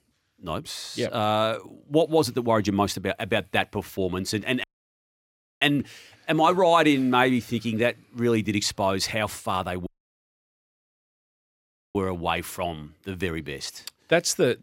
Nope. Yep. Uh What was it that worried you most about, about that performance? And, and, and am I right in maybe thinking that really did expose how far they were away from the very best? That's